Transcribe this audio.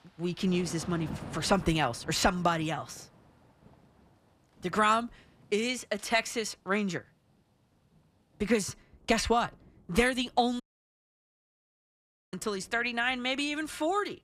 We can use this money for something else or somebody else. Degrom is a Texas Ranger because guess what? They're the only until he's 39, maybe even 40.